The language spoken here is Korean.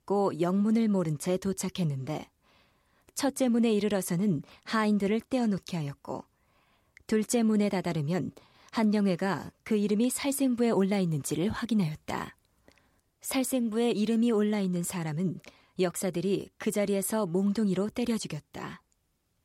영문을 모른 채 도착했는데 첫째 문에 이르러서는 하인들을 떼어놓게 하였고 둘째 문에 다다르면 한영회가 그 이름이 살생부에 올라 있는지를 확인하였다. 살생부에 이름이 올라 있는 사람은 역사들이 그 자리에서 몽둥이로 때려 죽였다.